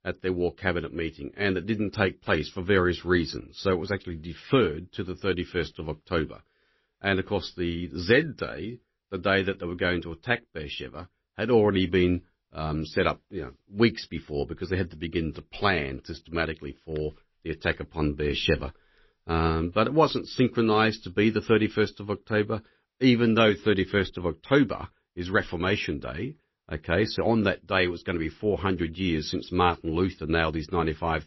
At their war cabinet meeting, and it didn't take place for various reasons. So it was actually deferred to the 31st of October. And of course, the Z day, the day that they were going to attack Beersheba, had already been um, set up you know weeks before because they had to begin to plan systematically for the attack upon Beersheba. Um, but it wasn't synchronised to be the 31st of October, even though 31st of October is Reformation Day. Okay, so on that day, it was going to be 400 years since Martin Luther nailed his 95